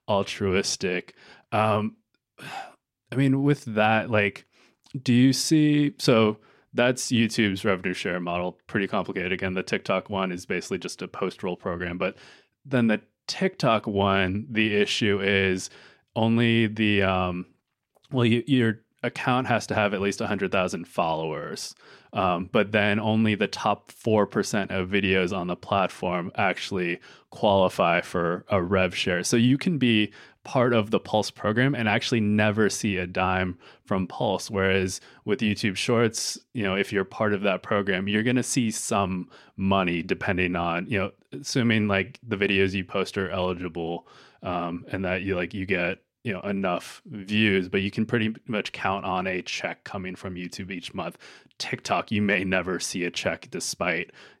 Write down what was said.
altruistic um i mean with that like do you see so that's youtube's revenue share model pretty complicated again the tiktok one is basically just a post-roll program but then the tiktok one the issue is only the, um, well, you, your account has to have at least 100,000 followers. Um, but then only the top 4% of videos on the platform actually qualify for a rev share. So you can be part of the Pulse program and actually never see a dime from Pulse. Whereas with YouTube Shorts, you know, if you're part of that program, you're going to see some money depending on, you know, assuming like the videos you post are eligible um, and that you like, you get, you know enough views, but you can pretty much count on a check coming from YouTube each month. TikTok, you may never see a check, despite